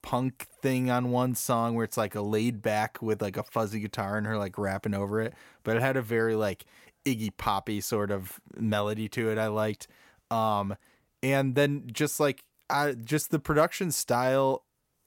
punk thing on one song where it's like a laid back with like a fuzzy guitar and her like rapping over it. But it had a very like iggy poppy sort of melody to it i liked um and then just like i uh, just the production style